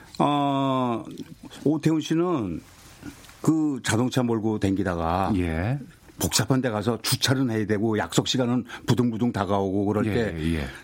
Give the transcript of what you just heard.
어... 오태훈 씨는 그 자동차 몰고 댕기다가 예. 복잡한 데 가서 주차를 해야 되고 약속 시간은 부둥부둥 다가오고 그럴 때 예, 예.